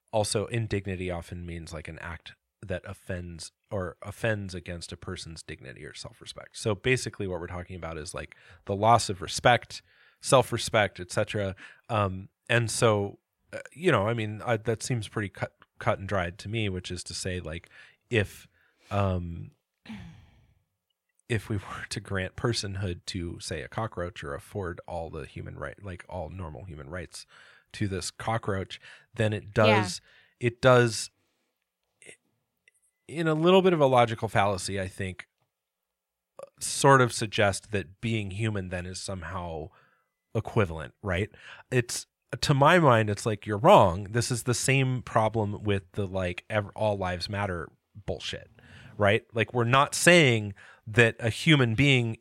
also indignity often means like an act that offends or offends against a person's dignity or self-respect so basically what we're talking about is like the loss of respect self-respect etc um and so uh, you know i mean I, that seems pretty cut cut and dried to me which is to say like if um if we were to grant personhood to say a cockroach or afford all the human rights like all normal human rights to this cockroach then it does yeah. it does in a little bit of a logical fallacy i think sort of suggest that being human then is somehow equivalent right it's to my mind it's like you're wrong this is the same problem with the like all lives matter Bullshit, right? Like we're not saying that a human being